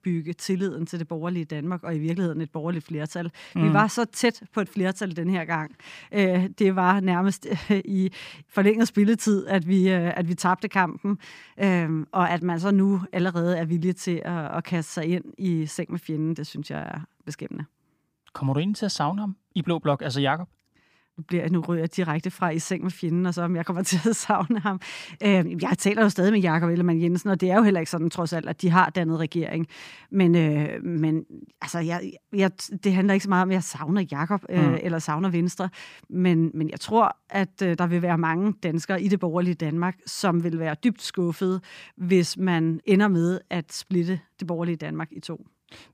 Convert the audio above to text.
tilliden til det borgerlige Danmark, og i virkeligheden et borgerligt flertal. Mm. Vi var så tæt på et flertal den her gang. Det var nærmest i forlænget spilletid, at vi, at vi tabte kampen, og at man så nu allerede er villig til at kaste sig ind i seng med fjenden, det synes jeg er beskæmmende. Kommer du ind til at savne ham i Blå Blok, altså Jakob? Nu røger direkte fra i seng med fjenden, og så om jeg kommer til at savne ham. Jeg taler jo stadig med Jakob Ellemann Jensen, og det er jo heller ikke sådan trods alt, at de har dannet regering. Men, men altså, jeg, jeg, det handler ikke så meget om, at jeg savner Jakob mm. eller savner Venstre. Men, men jeg tror, at der vil være mange danskere i det borgerlige Danmark, som vil være dybt skuffede, hvis man ender med at splitte det borgerlige Danmark i to.